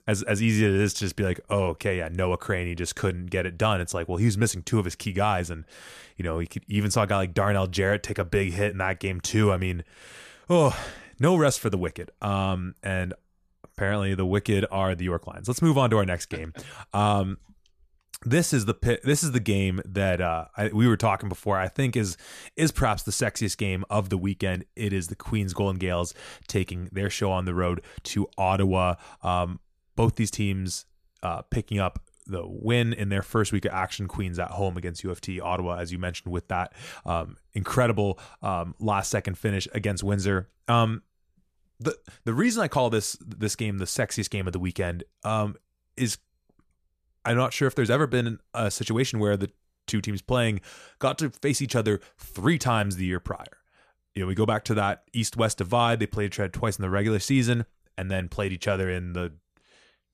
as as easy as it is to just be like, Oh, okay, yeah, Noah Crane, he just couldn't get it done. It's like, well, he was missing two of his key guys, and you know, he could even saw a guy like Darnell Jarrett take a big hit in that game too. I mean, oh no rest for the wicked. Um, and apparently the wicked are the York lines. Let's move on to our next game. Um this is the pit. This is the game that uh, I, we were talking before. I think is is perhaps the sexiest game of the weekend. It is the Queens Golden Gales taking their show on the road to Ottawa. Um, both these teams uh, picking up the win in their first week of action. Queens at home against UFT Ottawa, as you mentioned, with that um, incredible um, last second finish against Windsor. Um, the the reason I call this this game the sexiest game of the weekend um, is. I'm not sure if there's ever been a situation where the two teams playing got to face each other three times the year prior. You know, we go back to that East-West divide, they played each other twice in the regular season and then played each other in the